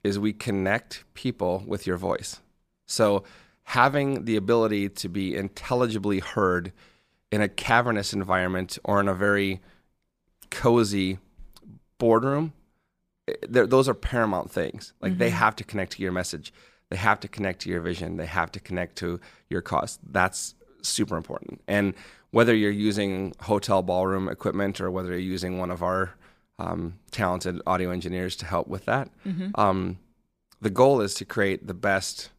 is we connect people with your voice. So, having the ability to be intelligibly heard in a cavernous environment or in a very cozy boardroom, those are paramount things. Like, mm-hmm. they have to connect to your message they have to connect to your vision they have to connect to your cause that's super important and whether you're using hotel ballroom equipment or whether you're using one of our um, talented audio engineers to help with that mm-hmm. um, the goal is to create the best